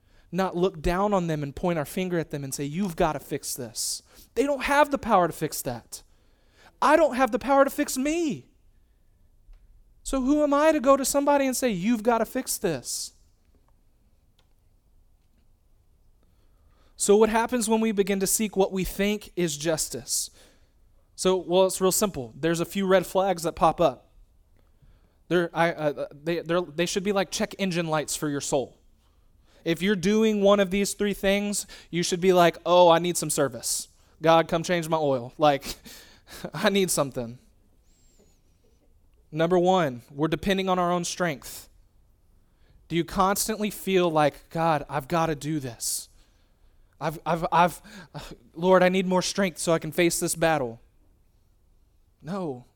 Not look down on them and point our finger at them and say, "You've got to fix this." They don't have the power to fix that. I don't have the power to fix me. So who am I to go to somebody and say, "You've got to fix this"? So, what happens when we begin to seek what we think is justice? So, well, it's real simple. There's a few red flags that pop up. They're, I, uh, they, they're, they should be like check engine lights for your soul. If you're doing one of these three things, you should be like, oh, I need some service. God, come change my oil. Like, I need something. Number one, we're depending on our own strength. Do you constantly feel like, God, I've got to do this? I've, I've i've lord i need more strength so i can face this battle no